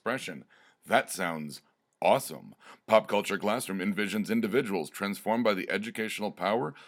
That sounds awesome. Pop Culture Classroom envisions individuals transformed by the educational power